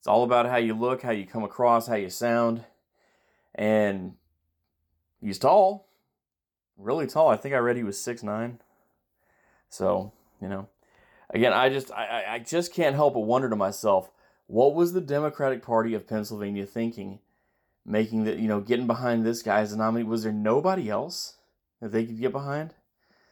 all about how you look, how you come across, how you sound, and he's tall, really tall. I think I read he was 6'9". So you know, again, I just I I just can't help but wonder to myself. What was the Democratic Party of Pennsylvania thinking, making that, you know, getting behind this guy as a nominee? Was there nobody else that they could get behind?